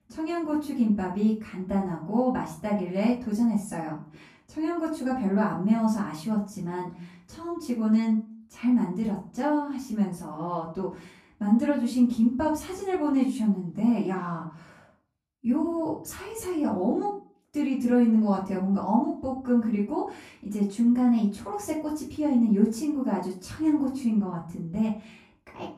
청양고추 김밥이 간단하고 맛있다길래 도전했어요 청양고추가 별로 안 매워서 아쉬웠지만 처음 치고는 잘 만들었죠 하시면서 또 만들어주신 김밥 사진을 보내주셨는데 야요 사이사이에 어묵들이 들어있는 것 같아요 뭔가 어묵볶음 그리고 이제 중간에 이 초록색 꽃이 피어있는 요 친구가 아주 청양고추인 것 같은데